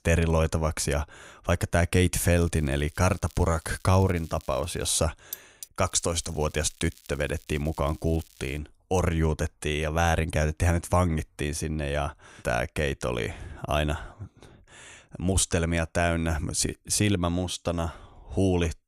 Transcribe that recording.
ja vaikka tämä Kate Feltin eli Kartapurak Kaurin tapaus, jossa 12-vuotias tyttö vedettiin mukaan kulttiin, orjuutettiin ja väärinkäytettiin, hänet vangittiin sinne ja tämä Kate oli aina mustelmia täynnä, silmä mustana, huuli